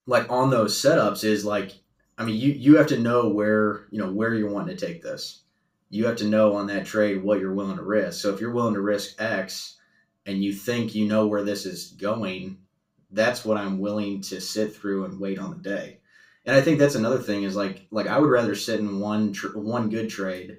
like on those setups is like, I mean, you you have to know where you know where you're wanting to take this. You have to know on that trade what you're willing to risk. So if you're willing to risk X, and you think you know where this is going, that's what I'm willing to sit through and wait on the day. And I think that's another thing is like like I would rather sit in one tr- one good trade